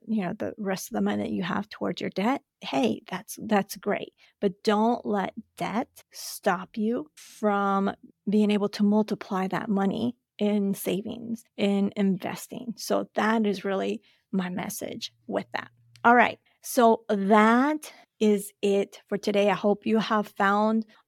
know the rest of the money that you have towards your debt. Hey, that's that's great. But don't let debt stop you from being able to multiply that money in savings, in investing. So that is really my message with that. All right, so that, is it for today? I hope you have found